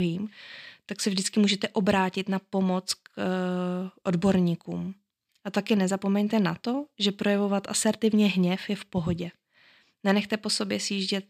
tak se vždycky můžete obrátit na pomoc k uh, odborníkům. A taky nezapomeňte na to, že projevovat asertivně hněv je v pohodě. Nenechte po sobě si